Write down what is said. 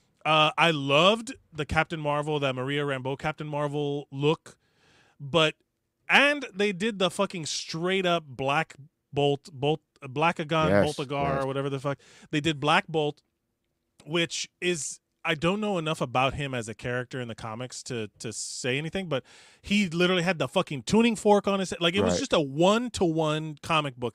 I loved the Captain Marvel that Maria Rambo Captain Marvel look, but and they did the fucking straight up Black Bolt bolt black gun yes, boltagar yes. or whatever the fuck they did black bolt which is i don't know enough about him as a character in the comics to to say anything but he literally had the fucking tuning fork on his head like it right. was just a one-to-one comic